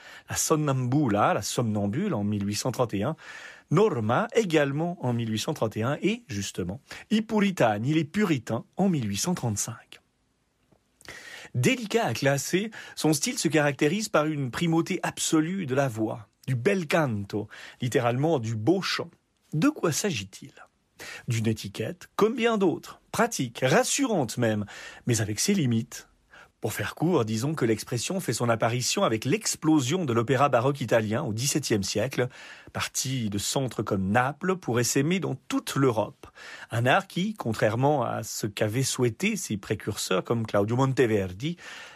La Sonnambula, la Somnambule, en 1831. Norma, également en 1831. Et, justement, Ipuritani, les Puritains, en 1835. Délicat à classer, son style se caractérise par une primauté absolue de la voix. Du bel canto, littéralement du beau chant. De quoi s'agit-il? D'une étiquette, comme bien d'autres pratique, rassurante même, mais avec ses limites. Pour faire court, disons que l'expression fait son apparition avec l'explosion de l'opéra baroque italien au XVIIe siècle, parti de centres comme Naples pour s'aimer dans toute l'Europe. Un art qui, contrairement à ce qu'avaient souhaité ses précurseurs comme Claudio Monteverdi,